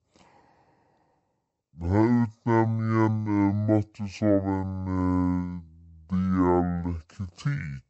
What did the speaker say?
Den här utnämningen möttes av en del